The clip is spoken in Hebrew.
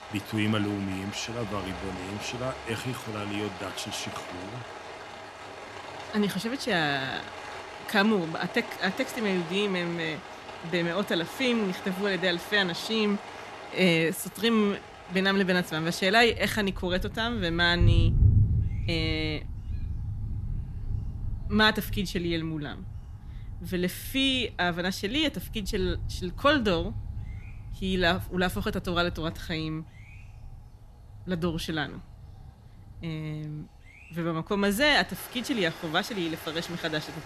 הלאומיים שלה והריבוניים שלה, איך יכולה להיות דת של שחרור? אני חושבת שה... כאמור, הטק, הטקסטים היהודיים הם uh, במאות אלפים, נכתבו על ידי אלפי אנשים, uh, סותרים בינם לבין עצמם. והשאלה היא איך אני קוראת אותם ומה אני... Uh, מה התפקיד שלי אל מולם. ולפי ההבנה שלי, התפקיד של, של כל דור, הוא להפוך את התורה לתורת חיים, לדור שלנו. Uh, ובמקום הזה, התפקיד שלי, החובה שלי, היא לפרש מחדש את